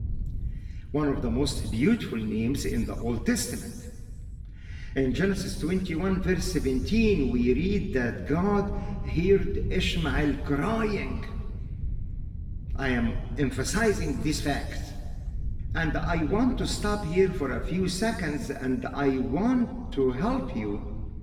One of the most beautiful names in the Old Testament. In Genesis twenty one verse seventeen, we read that God heard Ishmael crying. I am emphasizing this fact. And I want to stop here for a few seconds and I want to help you,